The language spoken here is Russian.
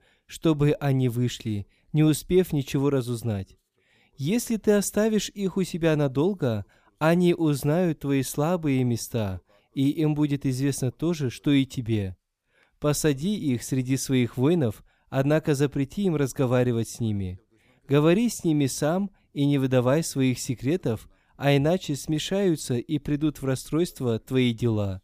чтобы они вышли, не успев ничего разузнать. Если ты оставишь их у себя надолго, они узнают твои слабые места. И им будет известно то же, что и тебе. Посади их среди своих воинов, однако запрети им разговаривать с ними. Говори с ними сам и не выдавай своих секретов, а иначе смешаются и придут в расстройство твои дела.